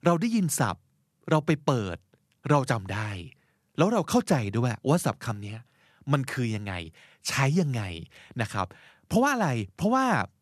เราได้ยินศัพท์เราไปเปิดเราจำได้แล้วเราเข้าใจด้วยว่าศัพท์คำนี้มันคือยังไงใช้ยังไงนะครับเพราะว่าอะไรเพราะว่า